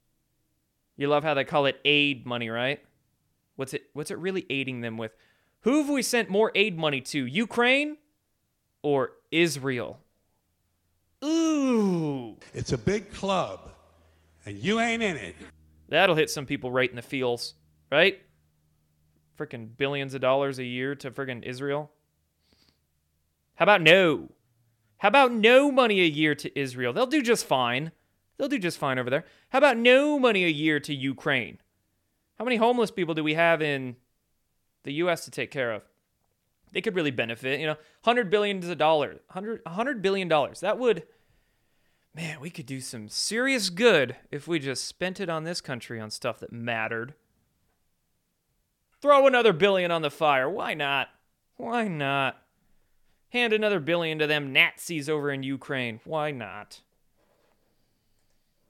you love how they call it aid money right what's it what's it really aiding them with who have we sent more aid money to ukraine or Israel. Ooh. It's a big club and you ain't in it. That'll hit some people right in the feels, right? Freaking billions of dollars a year to freaking Israel. How about no? How about no money a year to Israel? They'll do just fine. They'll do just fine over there. How about no money a year to Ukraine? How many homeless people do we have in the U.S. to take care of? they could really benefit you know 100 billion is a dollar 100 100 billion dollars that would man we could do some serious good if we just spent it on this country on stuff that mattered throw another billion on the fire why not why not hand another billion to them nazis over in ukraine why not